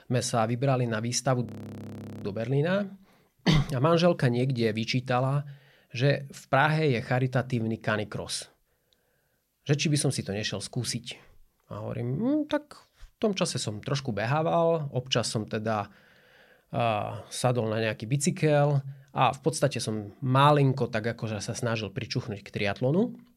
sme sa vybrali na výstavu do Berlína a manželka niekde vyčítala, že v Prahe je charitatívny Canicross. Že či by som si to nešiel skúsiť. A hovorím, mmm, tak v tom čase som trošku behával, občas som teda uh, sadol na nejaký bicykel a v podstate som malinko tak akože sa snažil pričuchnúť k triatlonu.